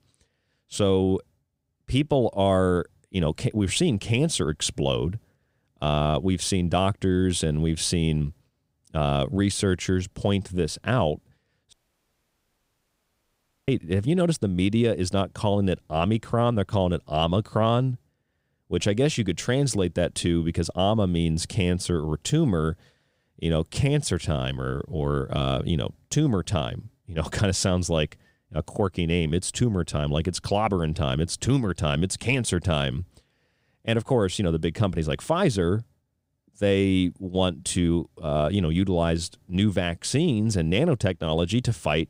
so people are you know ca- we've seen cancer explode uh, we've seen doctors and we've seen uh, researchers point this out. Hey, have you noticed the media is not calling it Omicron? They're calling it Omicron, which I guess you could translate that to because AMA means cancer or tumor, you know, cancer time or, or uh, you know, tumor time, you know, kind of sounds like a quirky name. It's tumor time, like it's clobberin time, it's tumor time, it's cancer time. And of course, you know, the big companies like Pfizer they want to, uh, you know, utilize new vaccines and nanotechnology to